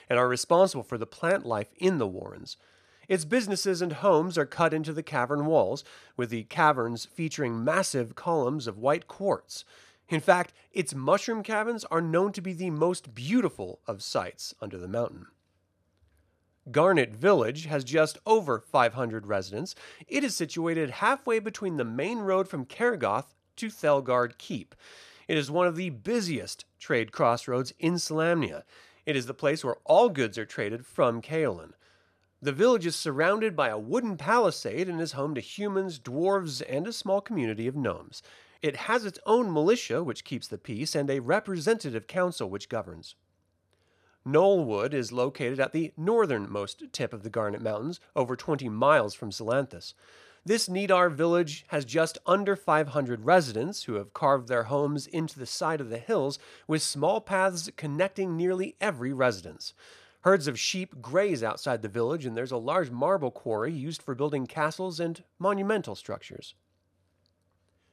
and are responsible for the plant life in the warrens. Its businesses and homes are cut into the cavern walls, with the caverns featuring massive columns of white quartz. In fact, its mushroom cabins are known to be the most beautiful of sights under the mountain. Garnet Village has just over 500 residents. It is situated halfway between the main road from Kergoth to Thelgard Keep. It is one of the busiest trade crossroads in Salamnia. It is the place where all goods are traded from Kaolin. The village is surrounded by a wooden palisade and is home to humans, dwarves, and a small community of gnomes. It has its own militia, which keeps the peace, and a representative council, which governs. Knollwood is located at the northernmost tip of the Garnet Mountains, over 20 miles from Salanthus. This Nidar village has just under 500 residents who have carved their homes into the side of the hills, with small paths connecting nearly every residence. Herds of sheep graze outside the village, and there's a large marble quarry used for building castles and monumental structures.